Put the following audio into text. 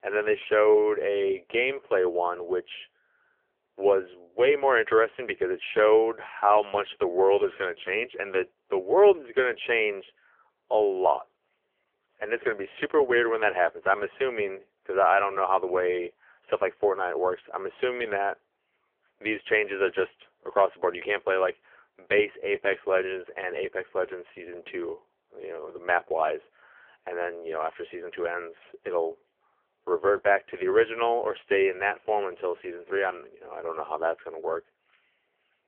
And then they showed a gameplay one, which was way more interesting because it showed how much the world is going to change, and the the world is going to change a lot. And it's going to be super weird when that happens. I'm assuming because I don't know how the way stuff like Fortnite works. I'm assuming that. These changes are just across the board. You can't play like base Apex Legends and Apex Legends season two, you know, the map wise. And then, you know, after season two ends, it'll revert back to the original or stay in that form until season three. I'm you know, I don't know how that's gonna work.